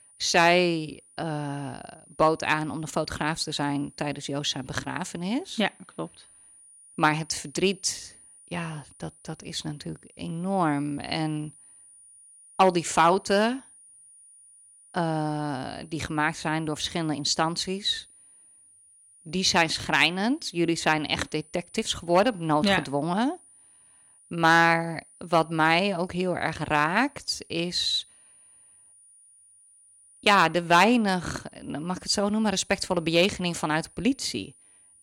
Zij uh, bood aan om de fotograaf te zijn tijdens Joost zijn begrafenis. Ja, klopt. Maar het verdriet, ja, dat, dat is natuurlijk enorm. En al die fouten. Uh, die gemaakt zijn door verschillende instanties, die zijn schrijnend. Jullie zijn echt detectives geworden, noodgedwongen. Ja. Maar wat mij ook heel erg raakt, is ja, de weinig, mag ik het zo noemen, respectvolle bejegening vanuit de politie.